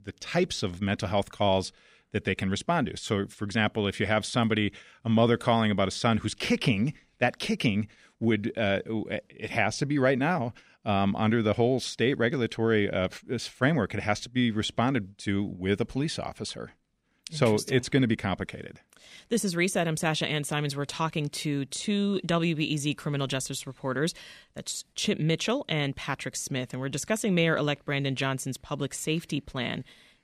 the types of mental health calls that they can respond to. So, for example, if you have somebody, a mother calling about a son who's kicking, that kicking would, uh, it has to be right now um, under the whole state regulatory uh, framework, it has to be responded to with a police officer. So it's going to be complicated. This is reset. I'm Sasha Ann Simons. We're talking to two WBEZ criminal justice reporters. That's Chip Mitchell and Patrick Smith, and we're discussing Mayor-elect Brandon Johnson's public safety plan